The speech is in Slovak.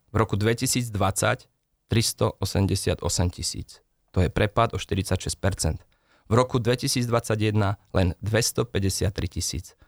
V roku 2020 388 tisíc. To je prepad o 46%. V roku 2021 len 253 tisíc.